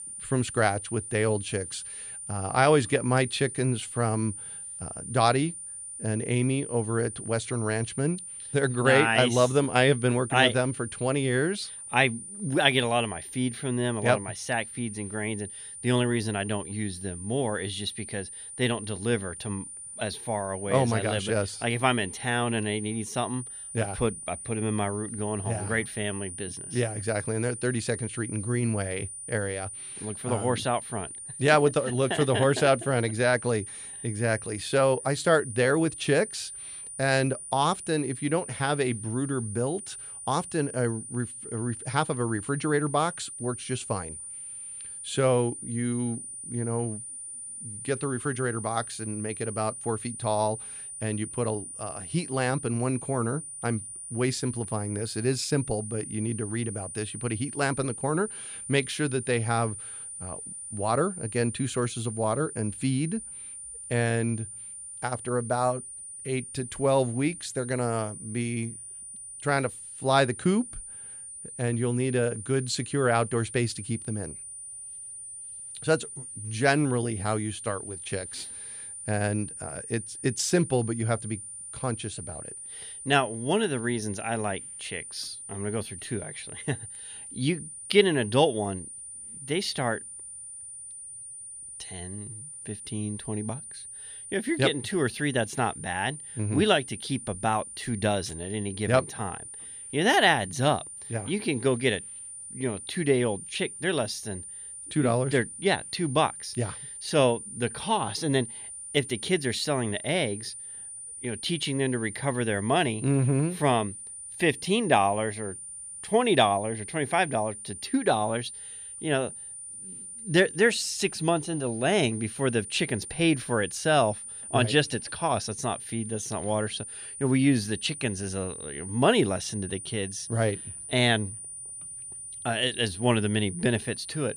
from scratch with day-old chicks uh, i always get my chickens from uh, dottie and amy over at western ranchman they're great nice. i love them i have been working I, with them for 20 years i i get a lot of my feed from them a yep. lot of my sack feeds and grains and the only reason i don't use them more is just because they don't deliver to as far away. Oh my as I gosh! Live. Yes. Like if I'm in town and I need something, yeah. I put I put them in my route going home. Yeah. Great family business. Yeah, exactly. And they're at 32nd Street in Greenway area. Look for the um, horse out front. Yeah, with the, look for the horse out front. Exactly, exactly. So I start there with chicks, and often if you don't have a brooder built, often a, ref, a ref, half of a refrigerator box works just fine. So you you know. Get the refrigerator box and make it about four feet tall. And you put a, a heat lamp in one corner. I'm way simplifying this. It is simple, but you need to read about this. You put a heat lamp in the corner, make sure that they have uh, water again, two sources of water and feed. And after about eight to 12 weeks, they're going to be trying to fly the coop. And you'll need a good, secure outdoor space to keep them in. So that's generally how you start with chicks. And uh, it's it's simple, but you have to be conscious about it. Now, one of the reasons I like chicks, I'm going to go through two actually. you get an adult one, they start 10, 15, 20 bucks. You know, if you're yep. getting two or three, that's not bad. Mm-hmm. We like to keep about two dozen at any given yep. time. You know, that adds up. Yeah. You can go get a you know, two day old chick, they're less than. Two dollars? They're yeah, two bucks. Yeah. So the cost, and then if the kids are selling the eggs, you know, teaching them to recover their money mm-hmm. from fifteen dollars or twenty dollars or twenty-five dollars to two dollars, you know, they're, they're six months into laying before the chicken's paid for itself on right. just its cost. That's not feed, that's not water. So you know, we use the chickens as a money lesson to the kids. Right. And as uh, one of the many benefits to it